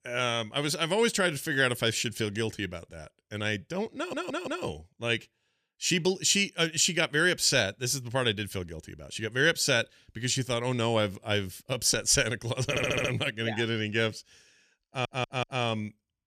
I was I've always tried to figure out if I should feel guilty about that. And I don't know. Like she she uh, she got very upset. This is the part I did feel guilty about. She got very upset because she thought, "Oh no, I've I've upset Santa Claus. I'm not going to yeah. get any gifts." Um